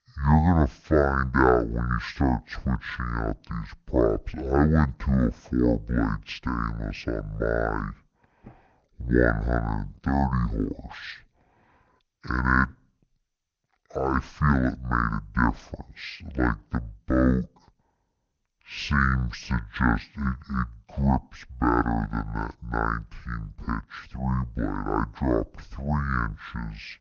you're gonna find out when you start switching out these props. I went to a four blade stainless on my 130 horse. And it, I feel it made a difference. Like the boat seems to just, it, it grips better than that 19 pitch three blade. I dropped three inches